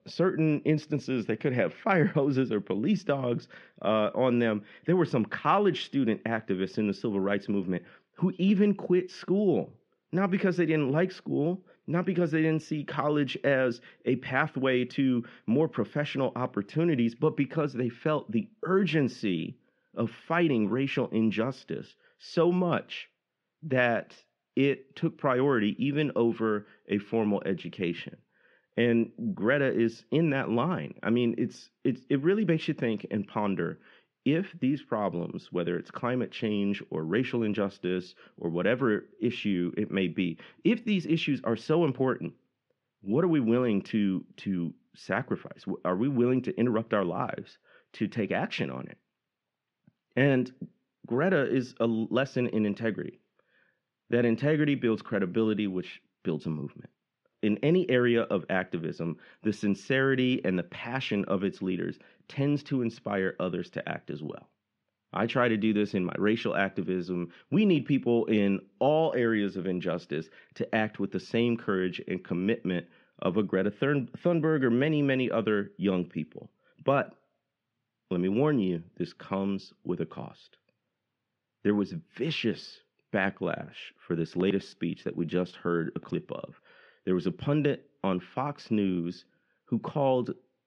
certain instances, they could have fire hoses or police dogs uh, on them. There were some college student activists in the civil rights movement who even quit school, not because they didn't like school. Not because they didn't see college as a pathway to more professional opportunities, but because they felt the urgency of fighting racial injustice so much that it took priority even over a formal education and Greta is in that line i mean it's it it really makes you think and ponder. If these problems, whether it's climate change or racial injustice or whatever issue it may be, if these issues are so important, what are we willing to, to sacrifice? Are we willing to interrupt our lives to take action on it? And Greta is a lesson in integrity that integrity builds credibility, which builds a movement in any area of activism the sincerity and the passion of its leaders tends to inspire others to act as well i try to do this in my racial activism we need people in all areas of injustice to act with the same courage and commitment of a greta thunberg or many many other young people but let me warn you this comes with a cost there was vicious backlash for this latest speech that we just heard a clip of there was a pundit on Fox News who called